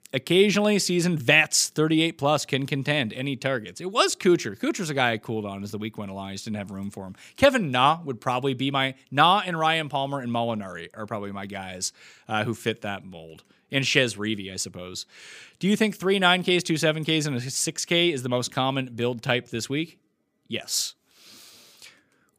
Occasionally, seasoned vets, thirty-eight plus, can contend any targets. It was Kucher. Kucher's a guy I cooled on as the week went along. I just didn't have room for him. Kevin Na would probably be my Na and Ryan Palmer and Molinari are probably my guys uh, who fit that mold. And Chez Revi, I suppose. Do you think three nine Ks, two seven Ks, and a six K is the most common build type this week? Yes